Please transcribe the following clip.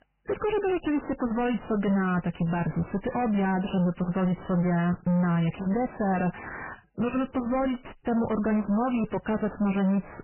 tylko żeby rzeczywiście pozwolić sobie na taki bardziej syty obiad, żeby pozwolić sobie na jakiś deser, no żeby pozwolić temu organizmowi pokazać, mu, że nic